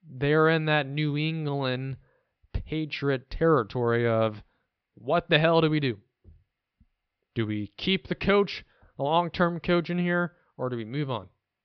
they're in that new england patriot territory of what the hell do we do do we keep the coach a long term coach in here or do we move on